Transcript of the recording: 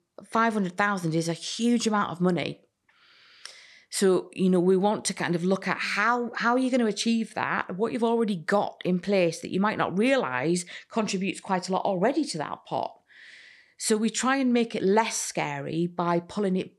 500,000 is a huge amount of money so you know we want to kind of look at how how are you going to achieve that what you've already got in place that you might not realize contributes quite a lot already to that pot so we try and make it less scary by pulling it